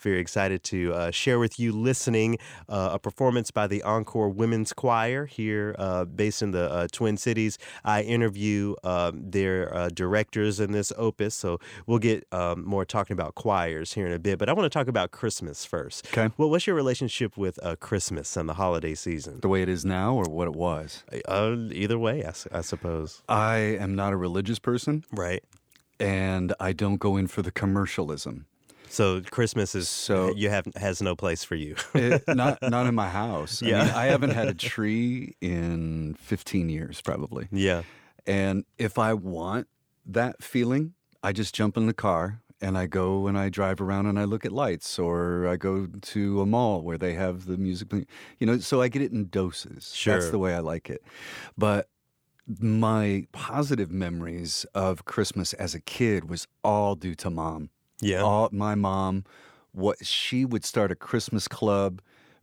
very excited to uh, share with you listening uh, a performance by the Encore Women's Choir here, uh, based in the uh, Twins cities I interview um, their uh, directors in this opus so we'll get um, more talking about choirs here in a bit but I want to talk about Christmas first okay Well what's your relationship with uh, Christmas and the holiday season the way it is now or what it was? Uh, either way I, su- I suppose. I am not a religious person, right and I don't go in for the commercialism. So, Christmas is so. You have, has no place for you. it, not, not in my house. I yeah. Mean, I haven't had a tree in 15 years, probably. Yeah. And if I want that feeling, I just jump in the car and I go and I drive around and I look at lights or I go to a mall where they have the music. You know, so I get it in doses. Sure. That's the way I like it. But my positive memories of Christmas as a kid was all due to mom. Yeah, all, my mom, what she would start a Christmas club